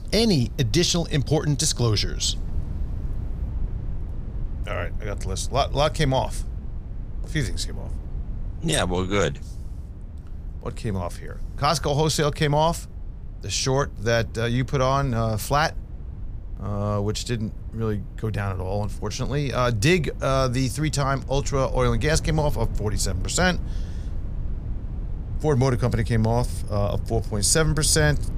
any additional important disclosures. All right, I got the list. A lot, a lot came off. A few things came off. Yeah, well, good. What came off here? Costco wholesale came off. The short that uh, you put on, uh, flat, uh, which didn't really go down at all, unfortunately. Uh, DIG, uh, the three-time ultra oil and gas, came off of 47%. Ford Motor Company came off uh, of